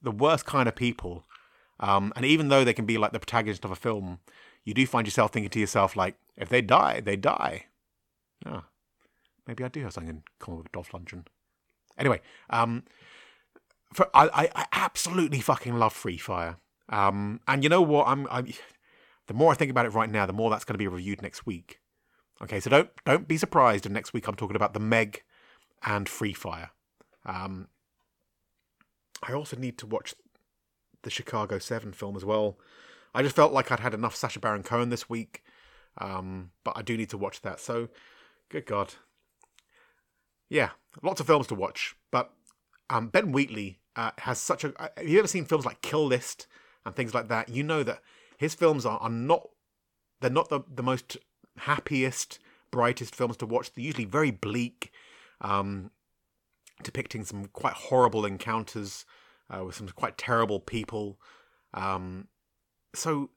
the worst kind of people um and even though they can be like the protagonist of a film you do find yourself thinking to yourself like if they die they die Ah, oh, maybe i do have something in common with Dolph luncheon anyway um for i i absolutely fucking love free fire um and you know what i'm i'm the more I think about it right now, the more that's going to be reviewed next week. Okay, so don't don't be surprised. And next week, I'm talking about the Meg and Free Fire. Um, I also need to watch the Chicago Seven film as well. I just felt like I'd had enough Sacha Baron Cohen this week, um, but I do need to watch that. So, good God, yeah, lots of films to watch. But um, Ben Wheatley uh, has such a. Have you ever seen films like Kill List and things like that? You know that his films are not they're not the, the most happiest brightest films to watch they're usually very bleak um depicting some quite horrible encounters uh, with some quite terrible people um so